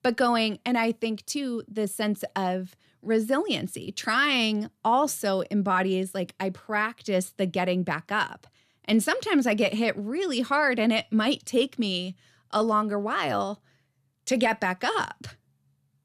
but going, and I think too, the sense of resiliency, trying also embodies like I practice the getting back up. And sometimes I get hit really hard and it might take me a longer while to get back up.